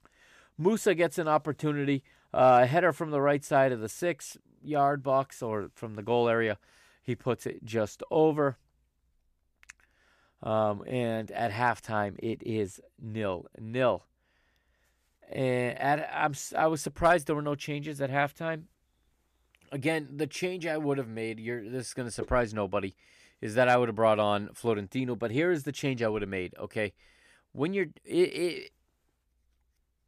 Musa gets an opportunity. A uh, header from the right side of the six yard box or from the goal area. He puts it just over. Um, and at halftime, it is nil nil. And at, I'm, I was surprised there were no changes at halftime. Again, the change I would have made, you're, this is going to surprise nobody. Is that I would have brought on Florentino, but here is the change I would have made. Okay. When you're, it,